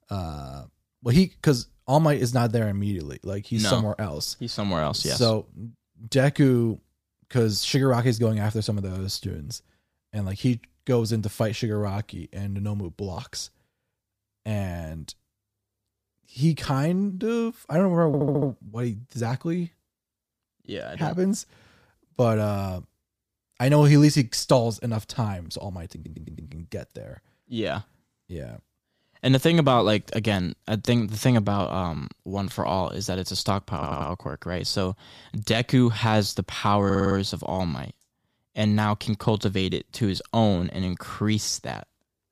Well, he because All Might is not there immediately; like he's no. somewhere else. He's somewhere else. yes. So Deku, because Shigaraki is going after some of the other students, and like he goes in to fight Shigaraki, and Nomu blocks, and. He kind of I don't remember what exactly yeah it happens. Is. But uh I know he at least he stalls enough time so All Might can get there. Yeah. Yeah. And the thing about like again, I think the thing about um One For All is that it's a stockpile quirk, right? So Deku has the powers of All Might and now can cultivate it to his own and increase that